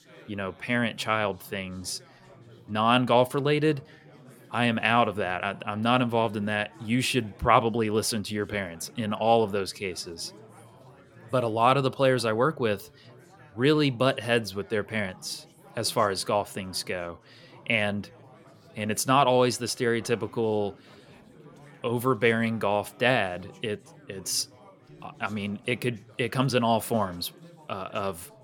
you know parent child things non golf related i am out of that I, i'm not involved in that you should probably listen to your parents in all of those cases but a lot of the players i work with really butt heads with their parents as far as golf things go and and it's not always the stereotypical overbearing golf dad it it's i mean it could it comes in all forms uh, of